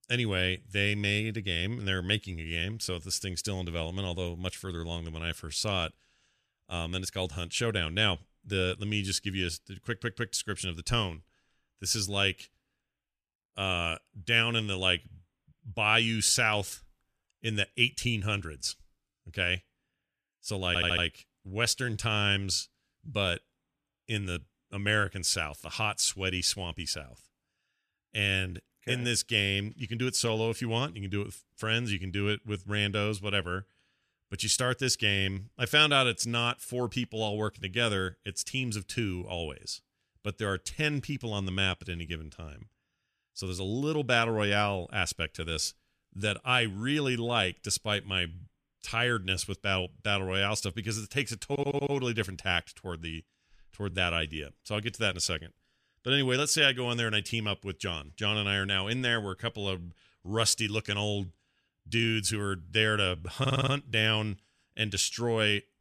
anyway they made a game and they're making a game so this thing's still in development although much further along than when I first saw it um and it's called Hunt Showdown now the let me just give you a, a quick description of the tone this is like uh, down in the like Bayou South in the 1800s. Okay. So, like Western times, but in the American South, the hot, sweaty, swampy South. And okay. in this game, you can do it solo if you want. You can do it with friends. You can do it with randos, whatever. But you start this game. I found out it's not four people all working together, it's teams of two always. But there are 10 people on the map at any given time. So there's a little battle royale aspect to this that I really like, despite my tiredness with battle, battle royale stuff, because it takes a totally different tact toward the toward that idea. So I'll get to that in a second. But anyway, let's say I go in there and I team up with John. John and I are now in there. We're a couple of rusty looking old dudes who are there to hunt down and destroy